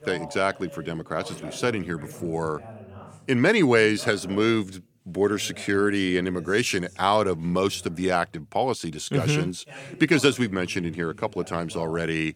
that exactly for Democrats, as we've said in here before, in many ways has moved border security and immigration out of most of the active policy discussions. Mm-hmm. Because as we've mentioned in here a couple of times already,